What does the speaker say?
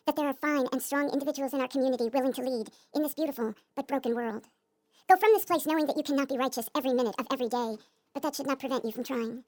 That there are fine and strong individuals in our community willing to lead in this beautiful but broken world. Go from this place knowing that you cannot be righteous every minute of every day, but that should not prevent you from trying.